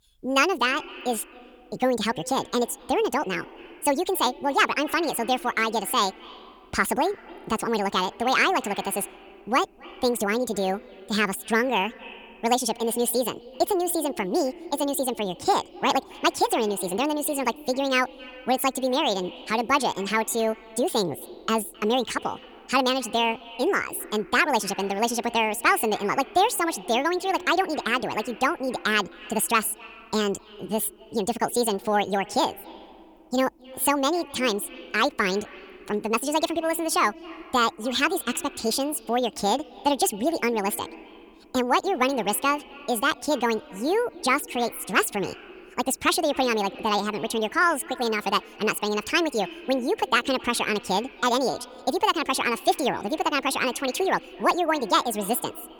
none of that is going to help your kid. And it's, they're an adult now so you can say well yeah but i'm funding it so therefore i get a say possibly that's one way to look at it the way i like to look at this is what things do i need to do to have a stronger relationship in this new season it's a new season for me it's a new season for your kid right like my kids are in a new season they're in the new season of like figuring out what it's like to be married and how to budget and how to do things as a married couple how to manage their in-laws and that relationship and the relationship with their spouse and the in-law like there's so much they're going through like i don't need to add to it like you don't need to add to the stress and this you know difficult season for your kids you know so many times i find from the messages i get from people listening to the show that you have these expectations for your kid that are just really unrealistic and what you're running the risk of is that kid going, you just create stress for me. Like this pressure that you're putting on me, like that I haven't returned your calls quickly enough or that I'm not spending enough time with you. When you put that kind of pressure on a kid at any age, if you put that kind of pressure on a 50 year old, if you put that kind of pressure on a 22 year old, what you're going to get is resistance.